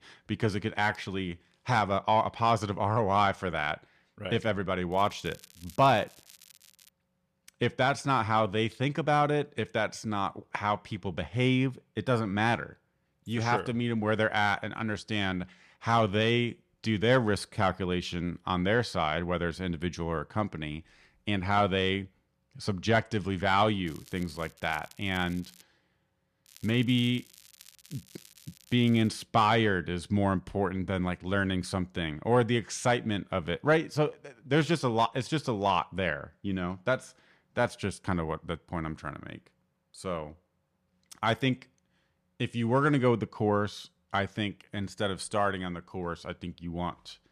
because it could actually have a, a positive ROI for that right. if everybody watched it. But if that's not how they think about it, if that's not how people behave, it doesn't matter. You for have sure. to meet them where they're at and understand how they do their risk calculation on their side, whether it's an individual or a company and how they subjectively value things like that and maybe being inspired is more important than like learning something or the excitement of it right so there's just a lot it's just a lot there you know that's that's just kind of what the point i'm trying to make so i think if you were going to go with the course i think instead of starting on the course i think you want